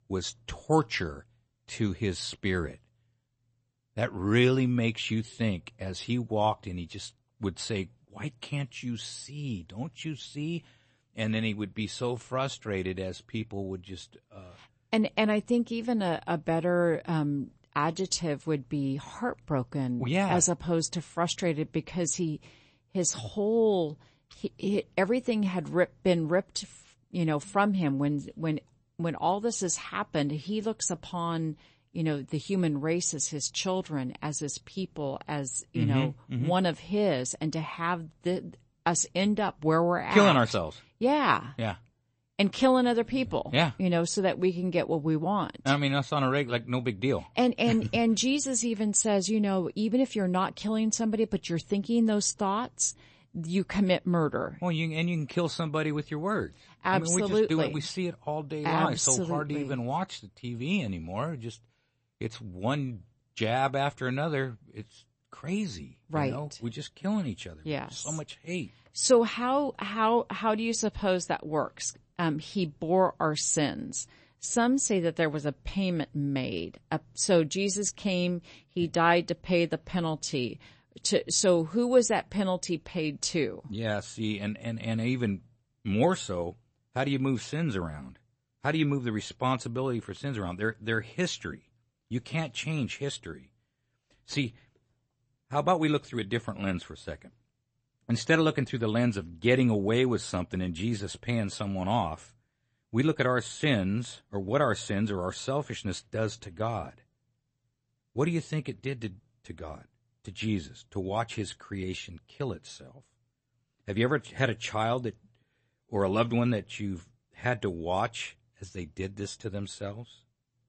was torture to his spirit. That really makes you think. As he walked, and he just would say, "Why can't you see? Don't you see?" And then he would be so frustrated as people would just. Uh, and and I think even a, a better um, adjective would be heartbroken, yeah. as opposed to frustrated, because he his whole he, he, everything had rip, been ripped. Free. You know, from him, when when when all this has happened, he looks upon you know the human race as his children, as his people, as you mm-hmm, know mm-hmm. one of his. And to have the, us end up where we're at, killing ourselves, yeah, yeah, and killing other people, yeah, you know, so that we can get what we want. I mean, us on a rig, like no big deal. And and and Jesus even says, you know, even if you're not killing somebody, but you're thinking those thoughts, you commit murder. Well, you and you can kill somebody with your words. Absolutely, I mean, we, just do it, we see it all day long. It's So hard to even watch the TV anymore. Just it's one jab after another. It's crazy, right? You know? We're just killing each other. Yeah, so much hate. So how how how do you suppose that works? Um, he bore our sins. Some say that there was a payment made. A, so Jesus came, he died to pay the penalty. To, so who was that penalty paid to? Yeah, see, and, and, and even more so. How do you move sins around? How do you move the responsibility for sins around? They're, they're history. You can't change history. See, how about we look through a different lens for a second? Instead of looking through the lens of getting away with something and Jesus paying someone off, we look at our sins or what our sins or our selfishness does to God. What do you think it did to, to God, to Jesus, to watch his creation kill itself? Have you ever had a child that? or a loved one that you've had to watch as they did this to themselves